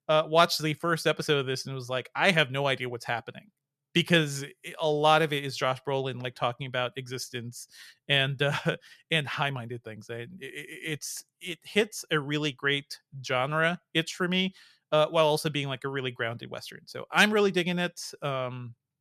uh, watched the first episode of this and was like, I have no idea what's happening because it, a lot of it is Josh Brolin like talking about existence and uh, and high minded things and it, it, it's it hits a really great genre. itch for me. Uh, while also being like a really grounded western, so I'm really digging it.